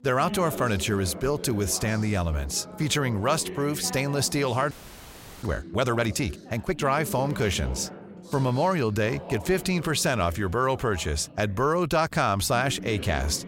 Their outdoor furniture is built to withstand the elements, featuring rust-proof stainless steel hardware, weather-ready teak, and quick-dry foam cushions. For Memorial Day, get 15% off your Burrow purchase at burrow.com/acast,